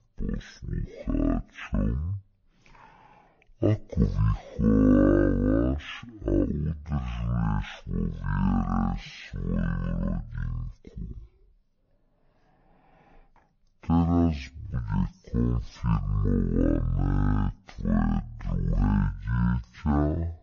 poslucháčom, ako vychovávaš a udržuješ vo viere svoju rodinku. Teraz bude konfirmované tvoje druhé dieťa,